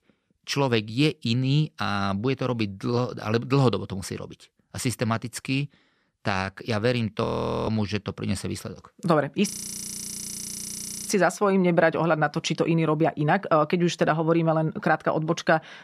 človek je iný a bude to robiť dlho ale dlhodobo to musí robiť. A systematicky, tak ja verím tomu, že to priniesie výsledok. Dobre, ísť si za svojím, nebrať ohľad na to, či to iní robia inak. Keď už teda hovoríme len krátka odbočka,